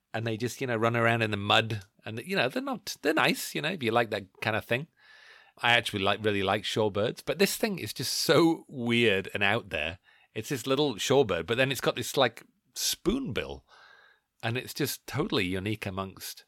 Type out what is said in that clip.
and they just you know run around in the mud. And you know they're not they're nice, you know, if you like that kind of thing. I actually like really like shorebirds, but this thing is just so weird and out there. It's this little shorebird, but then it's got this like spoon and it's just totally unique amongst